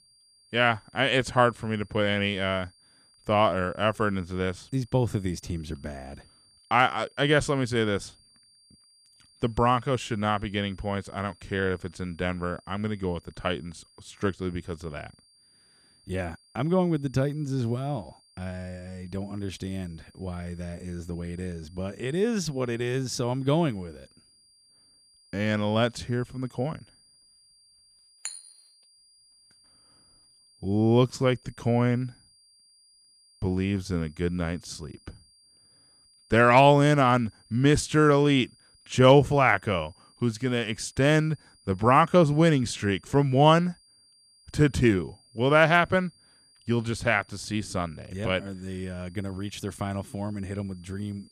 Yeah, I, it's hard for me to put any uh, thought or effort into this. These both of these teams are bad. I, I I guess let me say this: the Broncos should not be getting points. I don't care if it's in Denver. I'm going to go with the Titans strictly because of that. Yeah, I'm going with the Titans as well. I don't understand why that is the way it is, but it is what it is, so I'm going with it. And let's hear from the coin. Looks like the coin believes in a good night's sleep. They're all in on Mr. Elite, Joe Flacco, who's going to extend the Broncos winning streak from one to two. Will that happen? you'll just have to see sunday yeah, but are they uh, gonna reach their final form and hit them with